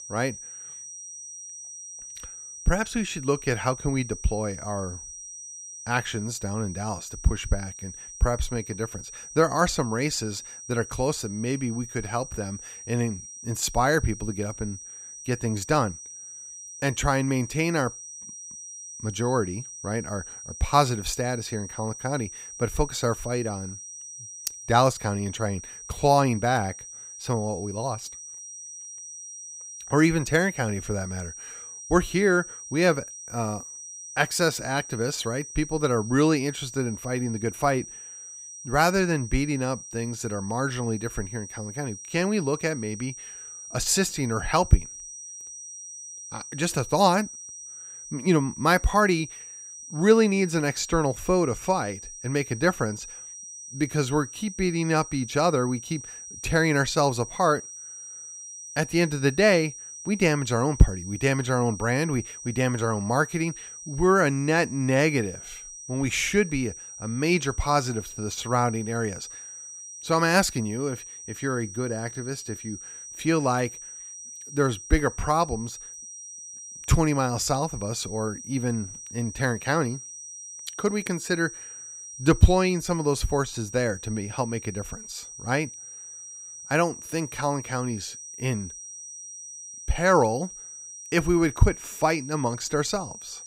right perhaps we should look at how can we deploy our actions down in dallas to push back and perhaps make a difference there are some races that are close and maybe we could help them and in- inspire people to get up and get things done and try and maintain our Majority, right, our our positive status here in Collin County, but focus our fight on Dallas County and trying clawing back some of what we lost, or even Tarrant County for that matter. We're here. We have uh, excess activists, right? People that are really interested in fighting the good fight, rather than beating up things that are marginally different here in Collin County, County. Can we look at maybe assisting or helping? Uh, just a thought you know my party really needs an external foe to fight and make a difference because we're keep beating up each other we keep tearing ourselves apart at the end of the day we damage our own party we damage our own brand we we damage our own marketing we're a net negative when we should be a major positive to the surrounding areas so i'm asking you if if you're a good activist if you feel like there's bigger problems 20 miles south of us, or even in Tarrant County, could we consider deploying some of those forces there to be, help make a difference? Right. I don't think Collin County's in peril if we would quit fighting amongst ourselves.